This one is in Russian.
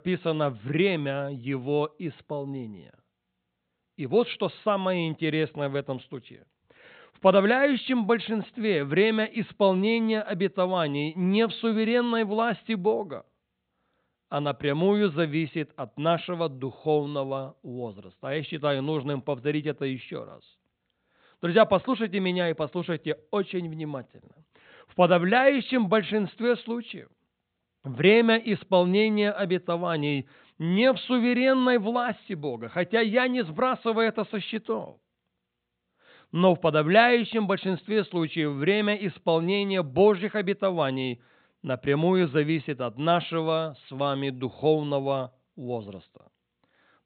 время его исполнения. И вот что самое интересное в этом случае. В подавляющем большинстве время исполнения обетований не в суверенной власти Бога, а напрямую зависит от нашего духовного возраста. А я считаю нужным повторить это еще раз. Друзья, послушайте меня и послушайте очень внимательно. В подавляющем большинстве случаев время исполнения обетований не в суверенной власти Бога, хотя я не сбрасываю это со счетов, но в подавляющем большинстве случаев время исполнения Божьих обетований напрямую зависит от нашего с вами духовного возраста.